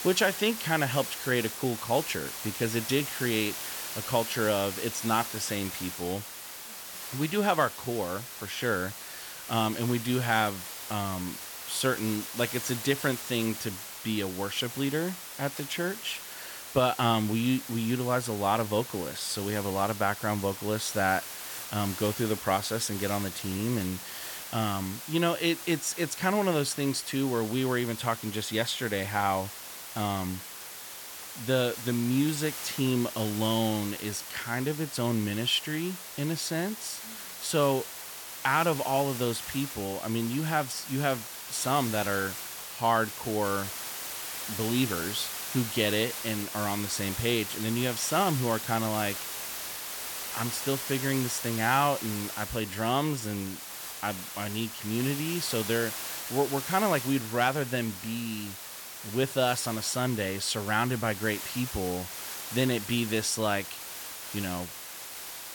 which I think kind of helped create a cool culture because it did create a culture of it's not the same people. Mm-hmm. We do have our core for sure, um, and we do have um, certain like it's a different thing to be a worship leader at the church, but um, we we utilize a lot of vocalists so we have a lot of background vocalists that um, go through the process and get on the team and um, you know it, it's it's kind of one of those things too where we were even talking just yesterday how um, the the music team alone is kind of its own ministry in a sense. So out of all of those people, I mean you have you have some that are hardcore, believers who get it and are on the same page and then you have some who are kind of like I'm still figuring this thing out and I play drums and I I need community so they we're we're kind of like we'd rather them be with us on a Sunday surrounded by great people than it be this like you know